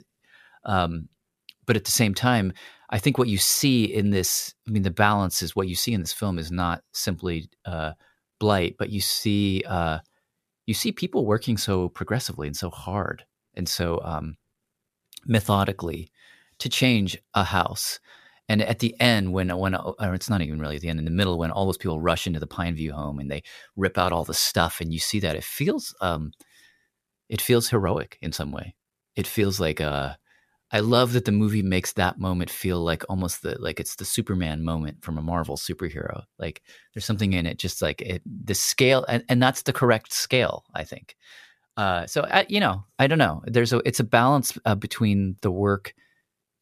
um, but at the same time, I think what you see in this—I mean, the balance is what you see in this film—is not simply uh, blight, but you see uh, you see people working so progressively and so hard and so um, methodically to change a house. And at the end, when when or it's not even really the end, in the middle, when all those people rush into the Pineview home and they rip out all the stuff, and you see that, it feels um, it feels heroic in some way. It feels like uh, I love that the movie makes that moment feel like almost the like it's the Superman moment from a Marvel superhero. Like there's something in it, just like it, the scale, and, and that's the correct scale, I think. Uh, so uh, you know, I don't know. There's a, it's a balance uh, between the work